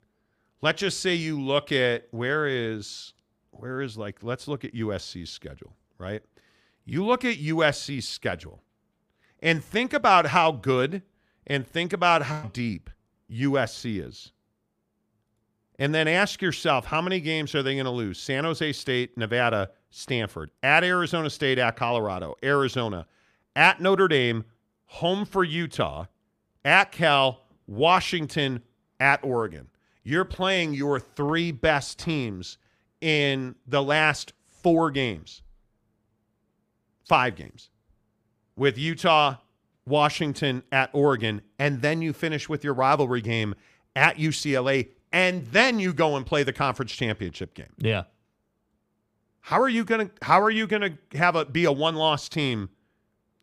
let's just say you look at where is where is like let's look at usc's schedule right you look at usc's schedule and think about how good and think about how deep USC is. And then ask yourself how many games are they going to lose? San Jose State, Nevada, Stanford, at Arizona State, at Colorado, Arizona, at Notre Dame, home for Utah, at Cal, Washington, at Oregon. You're playing your three best teams in the last four games, five games, with Utah washington at oregon and then you finish with your rivalry game at ucla and then you go and play the conference championship game yeah how are you gonna how are you gonna have a be a one loss team